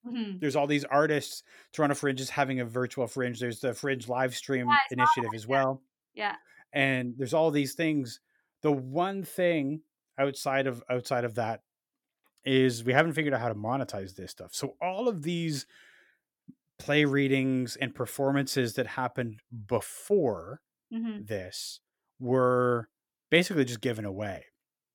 There's all these artists. Toronto Fringe is having a virtual Fringe. There's the Fringe live stream, yeah, live stream initiative as well. Yeah, and there's all these things. The one thing outside of outside of that. Is we haven't figured out how to monetize this stuff. So all of these play readings and performances that happened before mm-hmm. this were basically just given away.